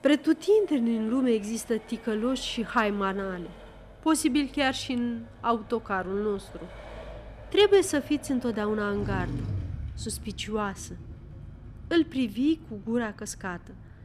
Pretutindeni în lume există ticăloși și haimanale, posibil chiar și în autocarul nostru. Trebuie să fiți întotdeauna în gardă, suspicioasă. Îl privi cu gura căscată,